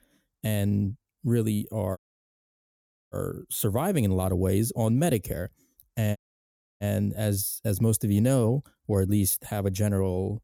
and really are surviving in a lot of ways on Medicare. And as, as most of you know, or at least have a general